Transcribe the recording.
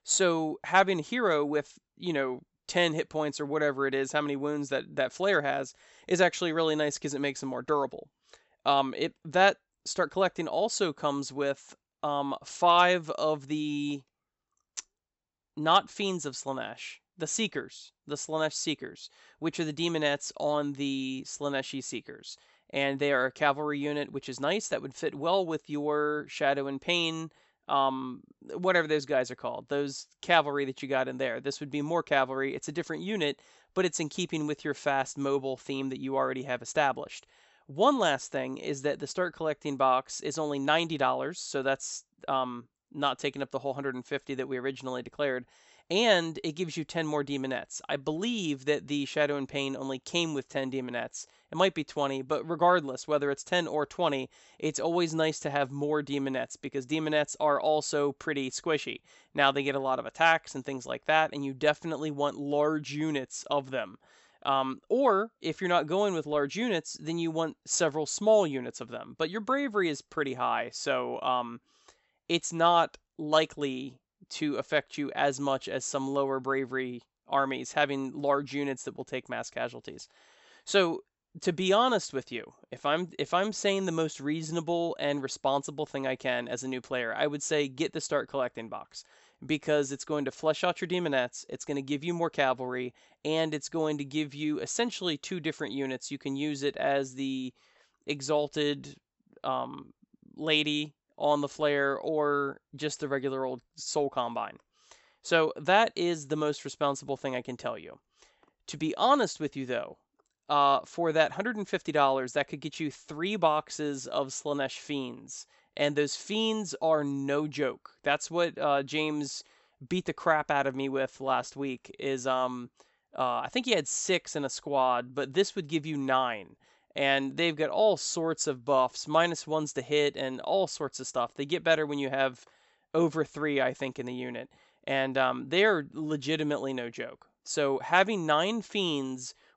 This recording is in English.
So having a hero with you know ten hit points or whatever it is, how many wounds that that flare has, is actually really nice because it makes them more durable. Um, it that start collecting also comes with um, five of the not fiends of Slanish. The Seekers, the Slanesh Seekers, which are the Demonettes on the Slaneshi Seekers. And they are a cavalry unit, which is nice. That would fit well with your Shadow and Pain, um whatever those guys are called, those cavalry that you got in there. This would be more cavalry. It's a different unit, but it's in keeping with your fast mobile theme that you already have established. One last thing is that the start collecting box is only ninety dollars, so that's um not taking up the whole 150 that we originally declared and it gives you 10 more demonettes i believe that the shadow and pain only came with 10 demonettes it might be 20 but regardless whether it's 10 or 20 it's always nice to have more demonettes because demonettes are also pretty squishy now they get a lot of attacks and things like that and you definitely want large units of them um, or if you're not going with large units then you want several small units of them but your bravery is pretty high so um, it's not likely to affect you as much as some lower bravery armies having large units that will take mass casualties. So, to be honest with you, if I'm, if I'm saying the most reasonable and responsible thing I can as a new player, I would say get the Start Collecting Box because it's going to flesh out your Demonettes, it's going to give you more cavalry, and it's going to give you essentially two different units. You can use it as the exalted um, lady on the flare or just the regular old soul combine so that is the most responsible thing i can tell you to be honest with you though uh, for that $150 that could get you three boxes of slanesh fiends and those fiends are no joke that's what uh, james beat the crap out of me with last week is um, uh, i think he had six in a squad but this would give you nine and they've got all sorts of buffs, minus ones to hit, and all sorts of stuff. They get better when you have over three, I think, in the unit. And um, they're legitimately no joke. So, having nine fiends